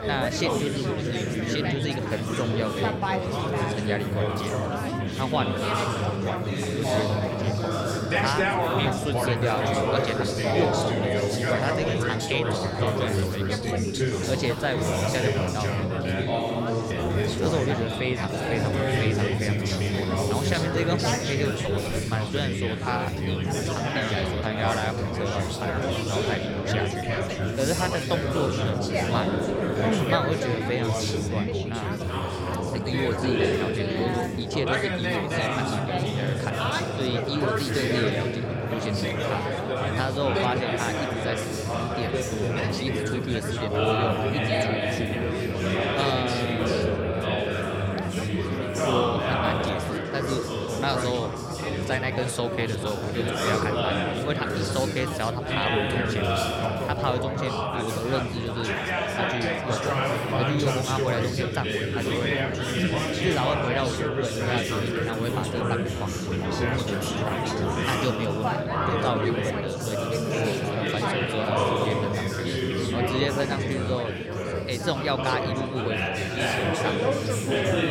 那线就是我的依据，线就是一个很重要的一个支撑压力关键。它换了我就换，我就直接通点接空。它没有顺势的掉下去，而且它又走得很奇怪。它这根长黑走完之后，居然走了一根红，而且在我的下降轨道的底部，这时候我就觉得非常,非常非常非常非常奇怪。然后下面这根红 K 又抖得很慢，虽然说它以常理来说，它应该要家回撤到一半，然后再一路下去。可是他的动作很慢，作很慢，我会觉得非常奇怪哦。那以我自己的条件，我就说一切都是以我自己判断条件下去看，所以以我自己对自己的了解，我就先等他。等他之后，我发现他一直在十点多，哦，一直出去了十点多又一直出不去。嗯，我很难解释，但是我那个时候在那根收 K 的时候，我就准备要砍单了，因为他一收 K，只要他爬回中线。他爬回中线，我的认知就是他去右空哦，他去右空，他、哦、回来中线站稳，他就会至少会回到我原本应该要停一点，那我会把这半个框哦稳稳的吃到，那就没有问题。我就照我原本的追停点，结果呃反手之后他就直接喷上去了，哦，直接喷上去之后，候，哎，这种要嘎一路不回头，基本上你